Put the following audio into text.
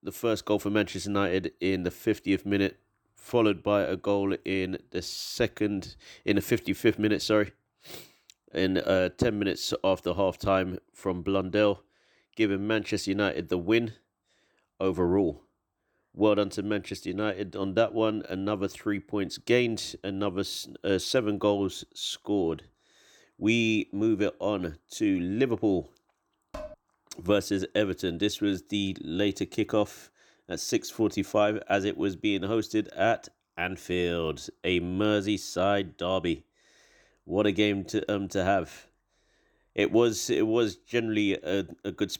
the first goal for Manchester United in the fiftieth minute, followed by a goal in the second, in the fifty fifth minute, sorry, in uh ten minutes after half time from Blundell, giving Manchester United the win overall. Well done to Manchester United on that one. Another three points gained, another uh, seven goals scored. We move it on to Liverpool versus Everton. This was the later kickoff at 6.45 as it was being hosted at Anfield, a Merseyside derby. What a game to um, to have. It was it was generally a, a good